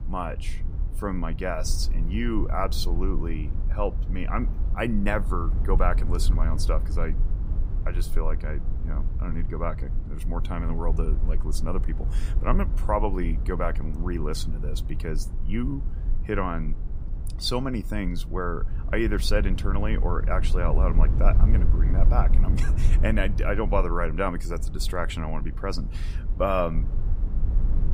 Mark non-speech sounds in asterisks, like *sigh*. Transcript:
much from my guests, and you absolutely helped me. I'm I never go back and listen to my own stuff because I. I just feel like I, you know, I don't need to go back. I, there's more time in the world to like listen to other people, but I'm going to probably go back and re listen to this because you hit on so many things where I either said internally or actually out loud, I'm like, that I'm going to bring that back. And I'm, *laughs* and I, I don't bother to write them down because that's a distraction. I want to be present. Um,